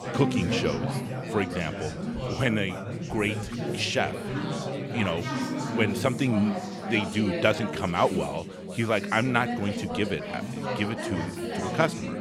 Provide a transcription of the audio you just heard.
cooking shows, for example, when a great chef, you know when something they do doesn't come out well he's like i'm not going to give it give it to to a customer